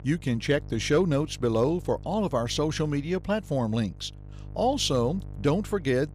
you can check the show notes below for all of our social media platform links. Also, don't forget